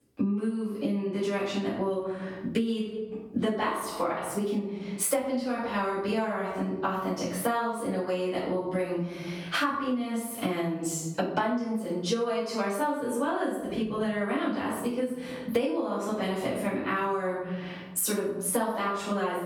move in the direction that will be the best for us. We can step into our power, be our authentic selves in a way that will bring. Happiness and abundance and joy to ourselves as well as the people that are around us because they will also benefit from our sort of self actualized